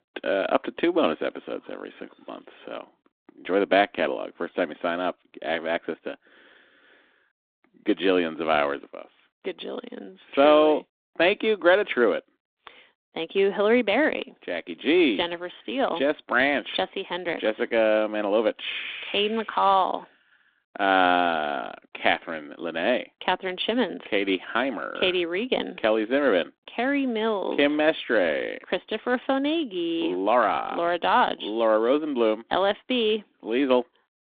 uh, up to two bonus episodes every single month so enjoy the back catalog first time you sign up i have access to gajillions of hours of us gajillions so truly. Thank you, Greta Truitt. Thank you, Hillary Berry. Jackie G. Jennifer Steele. Jess Branch. Jesse Hendricks. Jessica Manilovich. Cade McCall. Uh, Catherine Linnae. Catherine Simmons. Katie Heimer. Katie Regan. Kelly Zimmerman. Carrie Mills. Kim Mestre. Christopher Fonegi. Laura. Laura Dodge. Laura Rosenblum. LFB. Liesel.